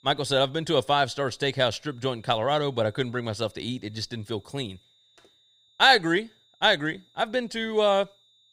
Michael said, "I've been to a five-star steakhouse strip joint in Colorado, but I couldn't bring myself to eat. It just didn't feel clean." I agree. I agree. I've been to,